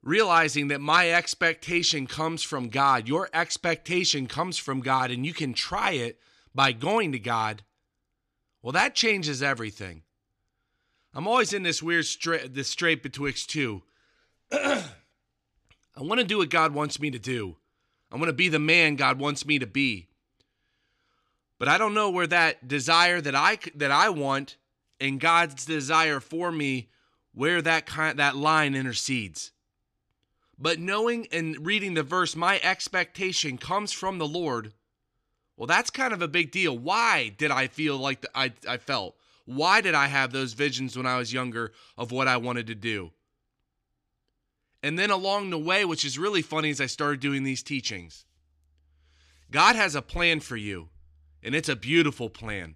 Realizing that my expectation comes from God. Your expectation comes from God and you can try it by going to God. Well, that changes everything. I'm always in this weird stra- this straight this strait betwixt two. I want to do what God wants me to do. I want to be the man God wants me to be. But I don't know where that desire that I c- that I want and God's desire for me, where that, kind, that line intercedes. But knowing and reading the verse, my expectation comes from the Lord. Well, that's kind of a big deal. Why did I feel like the, I, I felt? Why did I have those visions when I was younger of what I wanted to do? And then along the way, which is really funny as I started doing these teachings, God has a plan for you, and it's a beautiful plan